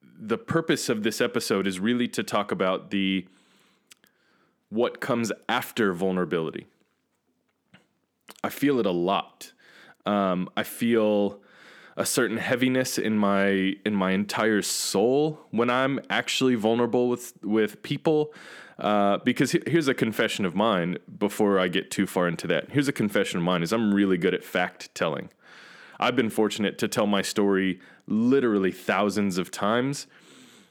the purpose of this episode is really to talk about the, what comes after vulnerability. I feel it a lot. Um, i feel a certain heaviness in my, in my entire soul when i'm actually vulnerable with, with people uh, because here's a confession of mine before i get too far into that here's a confession of mine is i'm really good at fact telling i've been fortunate to tell my story literally thousands of times